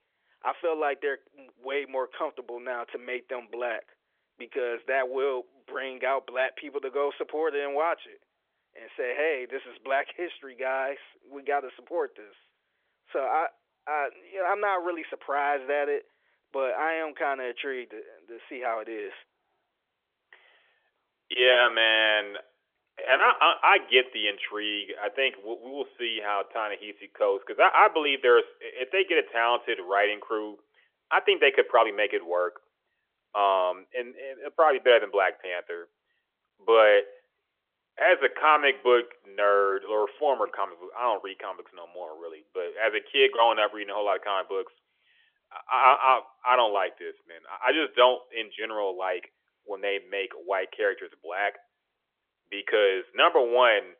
I feel like they're way more comfortable now to make them black, because that will bring out black people to go support it and watch it, and say, "Hey, this is Black History, guys. We got to support this." So I I you know, I'm not really surprised at it, but I am kind of intrigued to, to see how it is. Yeah, man. And I, I I get the intrigue. I think we, we will see how Ta-Nehisi Because I, I believe there's, if they get a talented writing crew, I think they could probably make it work. Um, and, and probably better than Black Panther. But as a comic book nerd or former comic book, I don't read comics no more, really. But as a kid growing up reading a whole lot of comic books, I I, I don't like this, man. I just don't, in general, like when they make white characters black. Because number one,